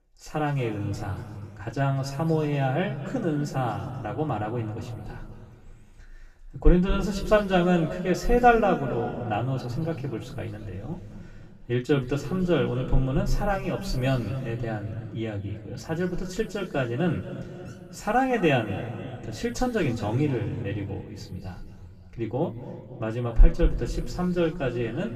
사랑의 은사, 가장 사모해야 할큰 은사라고 말하고 있는 것입니다. 고린도전서 13장은 크게 세 단락으로 나누어서 생각해 볼 수가 있는데요. 1절부터 3절, 오늘 본문은 사랑이 없으면에 대한 이야기이고요. 4절부터 7절까지는 사랑에 대한 실천적인 정의를 내리고 있습니다. 그리고 마지막 8절부터 13절까지에는